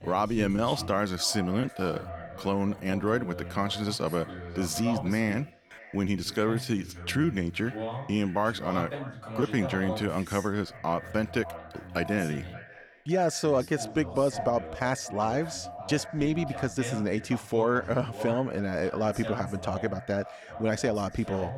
Robbie ML stars a Simulant, a clone android with the consciousness of a diseased man. When he discovers his true nature, he embarks on a gripping journey to uncover his authentic identity. Yeah, so I guess big buzz about past lives. Just maybe because this is an A24 uh, film and I, a lot of people have been talking about that. When I say a lot of people.